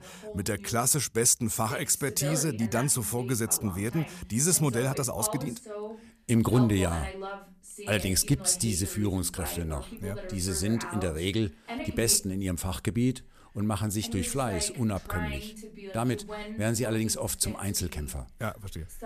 mit der klassisch besten Fachexpertise, die dann zu Vorgesetzten werden, dieses Modell hat das ausgedient? Im Grunde ja. Allerdings gibt es diese Führungskräfte noch. Ja. Diese sind in der Regel die Besten in ihrem Fachgebiet und machen sich durch Fleiß unabkömmlich. Damit werden sie allerdings oft zum Einzelkämpfer. Ja, verstehe.